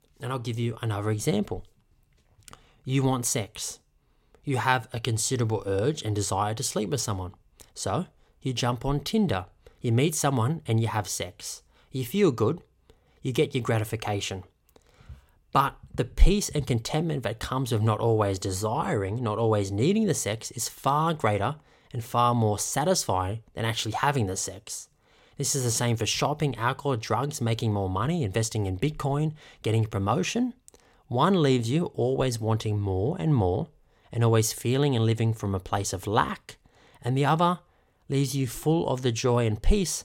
And I'll give you another example. You want sex. You have a considerable urge and desire to sleep with someone. So you jump on Tinder. You meet someone and you have sex. You feel good. You get your gratification. But the peace and contentment that comes of not always desiring, not always needing the sex is far greater and far more satisfying than actually having the sex. This is the same for shopping, alcohol, drugs, making more money, investing in Bitcoin, getting a promotion. One leaves you always wanting more and more and always feeling and living from a place of lack. And the other leaves you full of the joy and peace